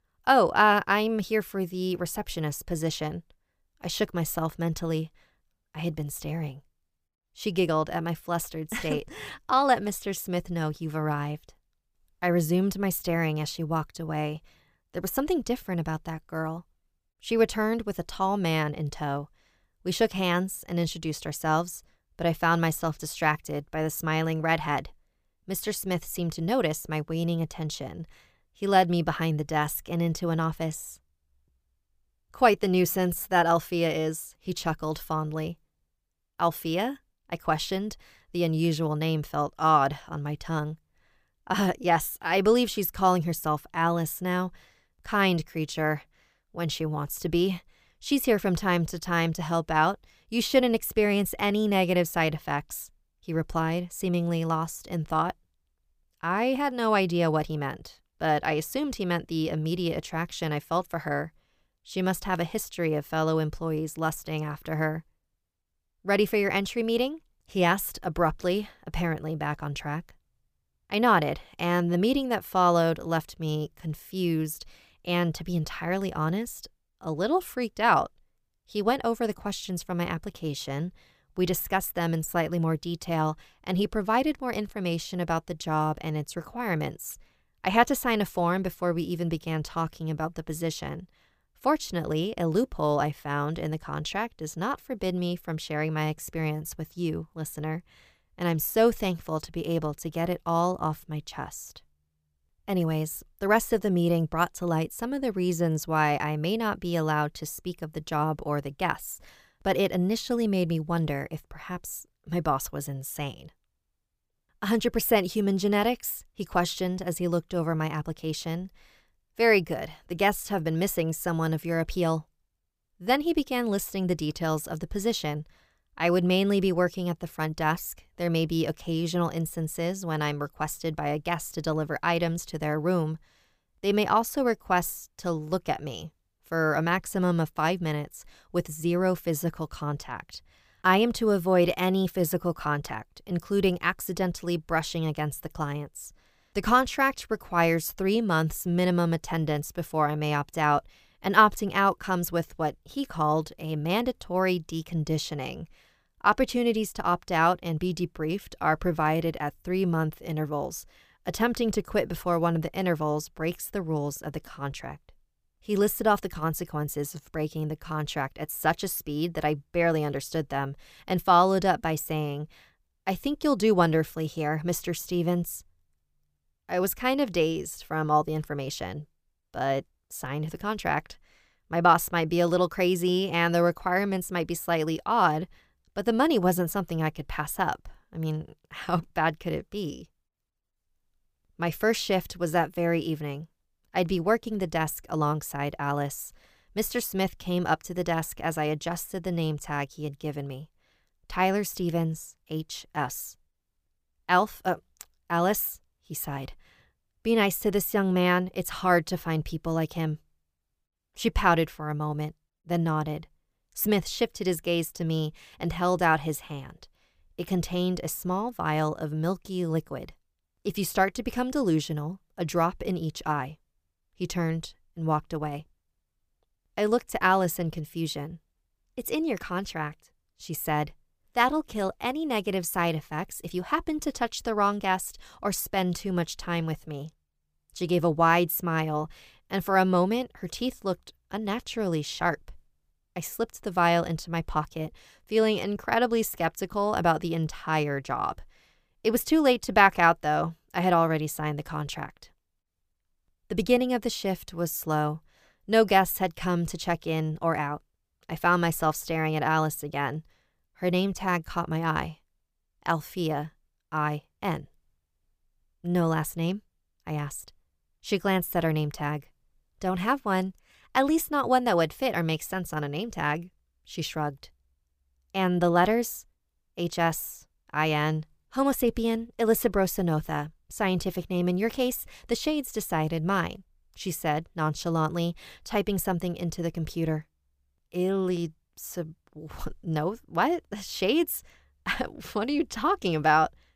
Oh, uh, I'm here for the receptionist position. I shook myself mentally. I had been staring. She giggled at my flustered state. I'll let Mr. Smith know you've arrived. I resumed my staring as she walked away. There was something different about that girl. She returned with a tall man in tow. We shook hands and introduced ourselves, but I found myself distracted by the smiling redhead mr smith seemed to notice my waning attention he led me behind the desk and into an office quite the nuisance that althea is he chuckled fondly althea i questioned the unusual name felt odd on my tongue uh, yes i believe she's calling herself alice now kind creature when she wants to be she's here from time to time to help out you shouldn't experience any negative side effects. He replied, seemingly lost in thought. I had no idea what he meant, but I assumed he meant the immediate attraction I felt for her. She must have a history of fellow employees lusting after her. Ready for your entry meeting? He asked abruptly, apparently back on track. I nodded, and the meeting that followed left me confused and, to be entirely honest, a little freaked out. He went over the questions from my application. We discussed them in slightly more detail, and he provided more information about the job and its requirements. I had to sign a form before we even began talking about the position. Fortunately, a loophole I found in the contract does not forbid me from sharing my experience with you, listener, and I'm so thankful to be able to get it all off my chest. Anyways, the rest of the meeting brought to light some of the reasons why I may not be allowed to speak of the job or the guests but it initially made me wonder if perhaps my boss was insane. a hundred percent human genetics he questioned as he looked over my application very good the guests have been missing someone of your appeal then he began listing the details of the position i would mainly be working at the front desk there may be occasional instances when i'm requested by a guest to deliver items to their room they may also request to look at me. For a maximum of five minutes with zero physical contact. I am to avoid any physical contact, including accidentally brushing against the clients. The contract requires three months' minimum attendance before I may opt out, and opting out comes with what he called a mandatory deconditioning. Opportunities to opt out and be debriefed are provided at three month intervals. Attempting to quit before one of the intervals breaks the rules of the contract. He listed off the consequences of breaking the contract at such a speed that I barely understood them, and followed up by saying, I think you'll do wonderfully here, Mr. Stevens. I was kind of dazed from all the information, but signed the contract. My boss might be a little crazy, and the requirements might be slightly odd, but the money wasn't something I could pass up. I mean, how bad could it be? My first shift was that very evening. I'd be working the desk alongside Alice Mr Smith came up to the desk as I adjusted the name tag he had given me Tyler Stevens HS Alf uh, Alice he sighed Be nice to this young man it's hard to find people like him She pouted for a moment then nodded Smith shifted his gaze to me and held out his hand It contained a small vial of milky liquid If you start to become delusional a drop in each eye he turned and walked away. I looked to Alice in confusion. It's in your contract, she said. That'll kill any negative side effects if you happen to touch the wrong guest or spend too much time with me. She gave a wide smile, and for a moment her teeth looked unnaturally sharp. I slipped the vial into my pocket, feeling incredibly skeptical about the entire job. It was too late to back out, though. I had already signed the contract. The beginning of the shift was slow; no guests had come to check in or out. I found myself staring at Alice again. Her name tag caught my eye: Althea I N. No last name? I asked. She glanced at her name tag. Don't have one. At least not one that would fit or make sense on a name tag. She shrugged. And the letters? H S I N Homo Sapien Elisabethrosenotha scientific name in your case the shades decided mine she said nonchalantly typing something into the computer illy no what shades what are you talking about